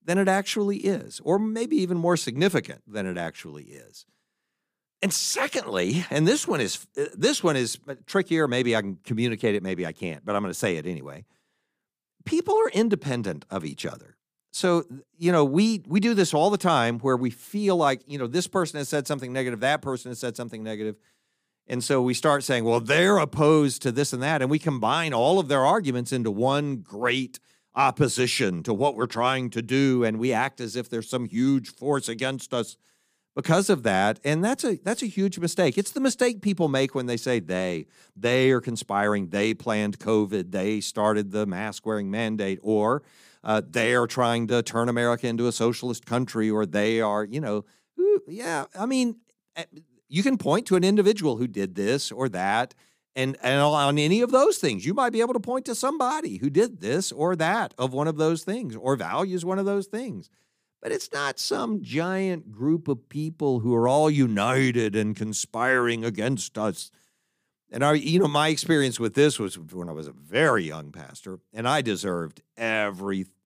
than it actually is or maybe even more significant than it actually is and secondly and this one is this one is trickier maybe i can communicate it maybe i can't but i'm going to say it anyway people are independent of each other so you know we we do this all the time where we feel like you know this person has said something negative that person has said something negative and so we start saying well they're opposed to this and that and we combine all of their arguments into one great opposition to what we're trying to do and we act as if there's some huge force against us because of that. And that's a, that's a huge mistake. It's the mistake people make when they say they, they are conspiring, they planned COVID, they started the mask wearing mandate, or uh, they are trying to turn America into a socialist country, or they are, you know, who, yeah. I mean, you can point to an individual who did this or that, and, and on any of those things, you might be able to point to somebody who did this or that of one of those things, or values one of those things. But it's not some giant group of people who are all united and conspiring against us. And I, you know, my experience with this was when I was a very young pastor, and I deserved every,